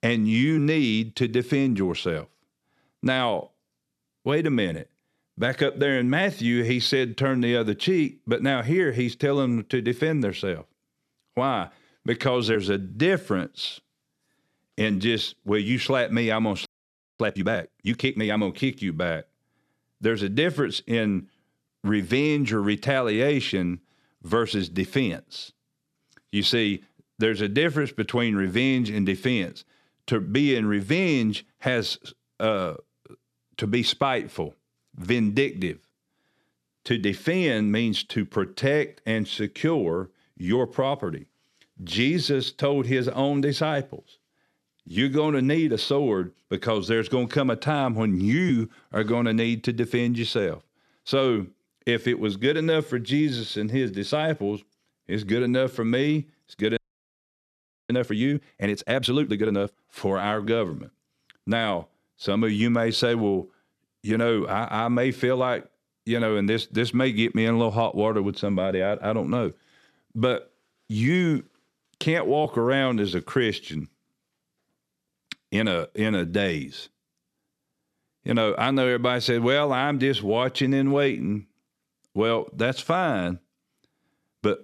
and you need to defend yourself. Now, wait a minute. Back up there in Matthew, he said, turn the other cheek, but now here he's telling them to defend themselves. Why? Because there's a difference in just, well, you slap me, I'm going to slap you back. You kick me, I'm going to kick you back. There's a difference in revenge or retaliation versus defense. You see, there's a difference between revenge and defense. To be in revenge has uh, to be spiteful, vindictive. To defend means to protect and secure your property. Jesus told his own disciples, You're going to need a sword because there's going to come a time when you are going to need to defend yourself. So if it was good enough for Jesus and his disciples, it's good enough for me, it's good enough for you, and it's absolutely good enough for our government. Now, some of you may say, well, you know I, I may feel like you know and this this may get me in a little hot water with somebody. I, I don't know, but you can't walk around as a Christian in a in a daze. You know, I know everybody said, well, I'm just watching and waiting. Well, that's fine. But